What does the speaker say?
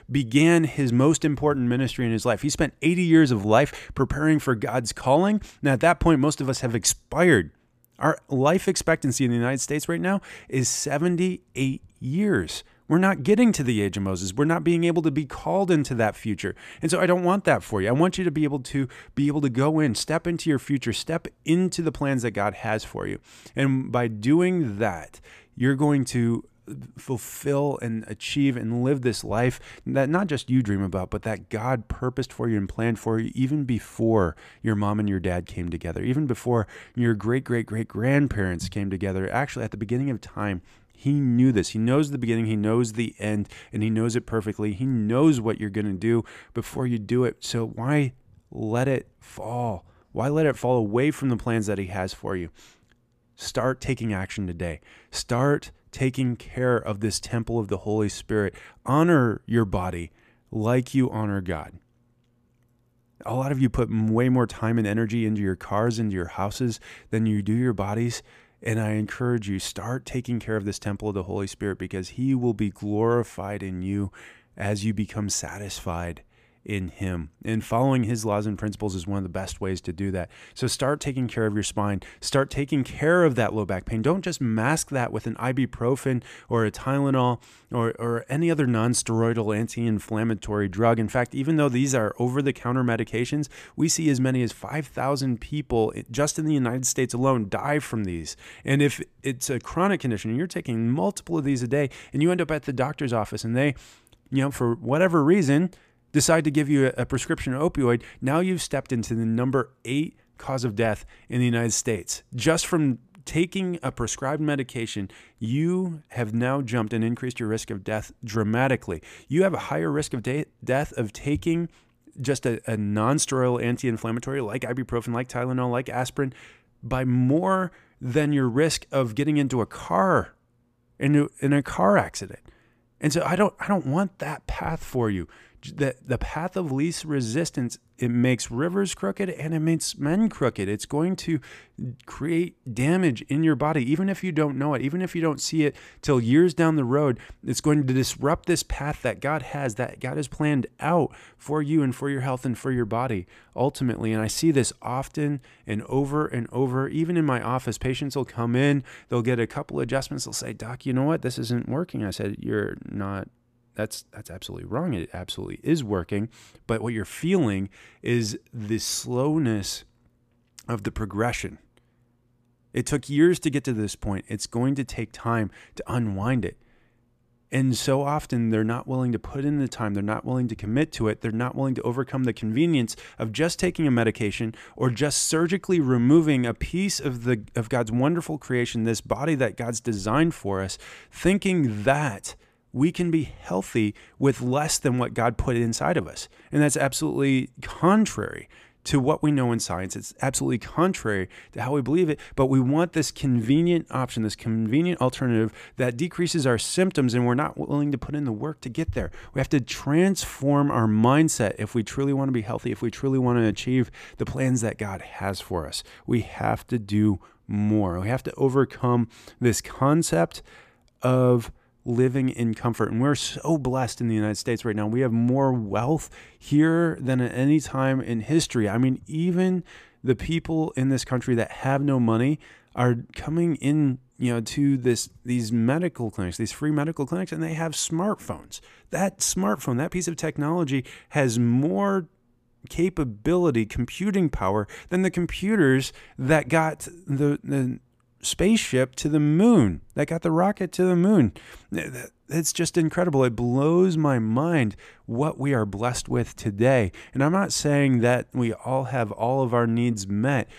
began his most important ministry in his life. He spent 80 years of life preparing for God's calling. Now, at that point, most of us have expired. Our life expectancy in the United States right now is 78 years we're not getting to the age of Moses we're not being able to be called into that future and so i don't want that for you i want you to be able to be able to go in step into your future step into the plans that god has for you and by doing that you're going to fulfill and achieve and live this life that not just you dream about but that god purposed for you and planned for you even before your mom and your dad came together even before your great great great grandparents came together actually at the beginning of time he knew this. He knows the beginning. He knows the end, and he knows it perfectly. He knows what you're going to do before you do it. So, why let it fall? Why let it fall away from the plans that he has for you? Start taking action today. Start taking care of this temple of the Holy Spirit. Honor your body like you honor God. A lot of you put way more time and energy into your cars, into your houses than you do your bodies and i encourage you start taking care of this temple of the holy spirit because he will be glorified in you as you become satisfied in him and following his laws and principles is one of the best ways to do that. So, start taking care of your spine, start taking care of that low back pain. Don't just mask that with an ibuprofen or a Tylenol or, or any other non steroidal anti inflammatory drug. In fact, even though these are over the counter medications, we see as many as 5,000 people just in the United States alone die from these. And if it's a chronic condition and you're taking multiple of these a day and you end up at the doctor's office and they, you know, for whatever reason, decide to give you a prescription opioid now you've stepped into the number 8 cause of death in the United States just from taking a prescribed medication you have now jumped and increased your risk of death dramatically you have a higher risk of de- death of taking just a, a non anti-inflammatory like ibuprofen like Tylenol like aspirin by more than your risk of getting into a car in a, in a car accident and so i don't i don't want that path for you that the path of least resistance it makes rivers crooked and it makes men crooked it's going to create damage in your body even if you don't know it even if you don't see it till years down the road it's going to disrupt this path that god has that god has planned out for you and for your health and for your body ultimately and i see this often and over and over even in my office patients will come in they'll get a couple adjustments they'll say doc you know what this isn't working i said you're not that's that's absolutely wrong it absolutely is working but what you're feeling is the slowness of the progression it took years to get to this point it's going to take time to unwind it and so often they're not willing to put in the time they're not willing to commit to it they're not willing to overcome the convenience of just taking a medication or just surgically removing a piece of the of God's wonderful creation this body that God's designed for us thinking that we can be healthy with less than what God put inside of us. And that's absolutely contrary to what we know in science. It's absolutely contrary to how we believe it. But we want this convenient option, this convenient alternative that decreases our symptoms, and we're not willing to put in the work to get there. We have to transform our mindset if we truly want to be healthy, if we truly want to achieve the plans that God has for us. We have to do more. We have to overcome this concept of. Living in comfort, and we're so blessed in the United States right now. We have more wealth here than at any time in history. I mean, even the people in this country that have no money are coming in, you know, to this these medical clinics, these free medical clinics, and they have smartphones. That smartphone, that piece of technology, has more capability, computing power than the computers that got the. the Spaceship to the moon that got the rocket to the moon. It's just incredible. It blows my mind what we are blessed with today. And I'm not saying that we all have all of our needs met,